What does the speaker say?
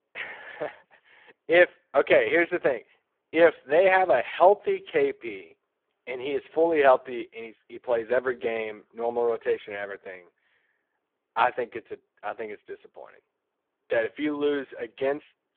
if okay, here's the thing: if they have a healthy KP and he is fully healthy and he he plays every game, normal rotation, and everything. I think it's a I think it's disappointing that if you lose against